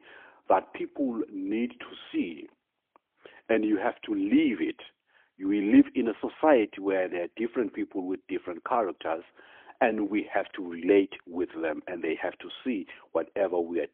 that people need to see and you have to leave it you will live in a society where there are different people with different characters and we have to relate with them and they have to see whatever we are